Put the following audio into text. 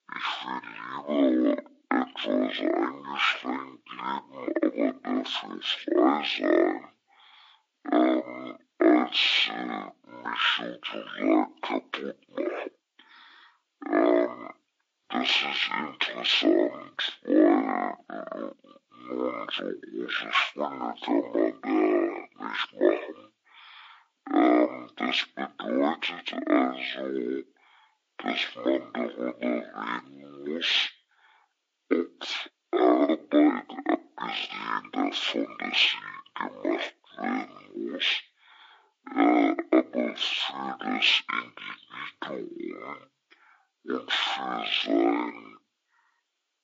Ich will lieber etwas eingeschränkt leben, aber dafür frei sein, ähm, als äh, mich sozusagen kaputt machen. Ähm, das ist interessant, weil äh, nun so große Sprünge kann man da nicht machen. Ähm, das bedeutet also, dass man darüber reden muss, ob Arbeit abgesehen davon, dass sie gemacht werden muss, äh, aber für das Individuum und für sein